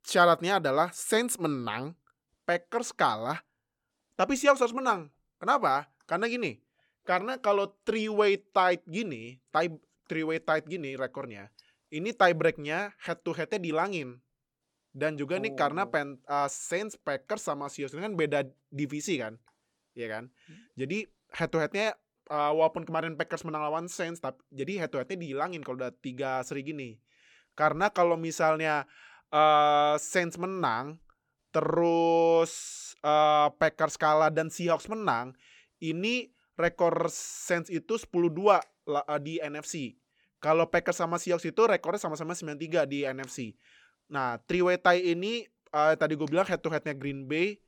syaratnya adalah Saints menang, Packers kalah, tapi Seahawks harus menang. Kenapa? Karena gini. Karena kalau three way tight gini, tie three way tight gini rekornya. Ini tie breaknya head to headnya di langit dan juga oh. nih karena pen, uh, Saints Packers sama Seahawks kan beda divisi kan ya kan mm-hmm. jadi head to headnya uh, walaupun kemarin Packers menang lawan Saints tapi jadi head to headnya dihilangin kalau udah tiga seri gini karena kalau misalnya uh, Saints menang terus uh, Packers kalah dan Seahawks menang ini rekor Saints itu sepuluh dua di NFC kalau Packers sama Seahawks itu rekornya sama-sama 93 di NFC nah 3-way tie ini uh, tadi gue bilang head to headnya Green Bay